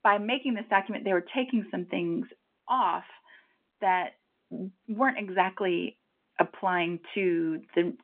by making this document they were taking some things off that weren't exactly applying to the